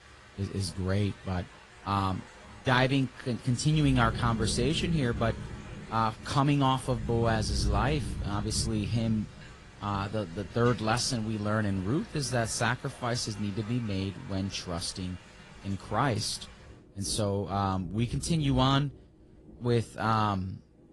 is, is great. But um, diving con- continuing our conversation here, but uh, coming off of Boaz's life, obviously him. Uh, the the third lesson we learn in Ruth is that sacrifices need to be made when trusting in Christ, and so um, we continue on with. Um,